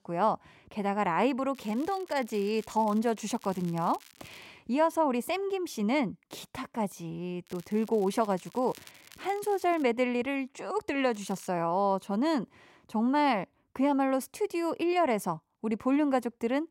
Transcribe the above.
게다가 라이브로 갬돈까지더 얹어 주셨거든요. 이어서 우리 샘김 씨는 기타까지 또 들고 오셔가지고 한 소절 메들리를 쭉 들려주셨어요. 저는 정말 그야말로 스튜디오 1열에서 우리 볼륨 가족들은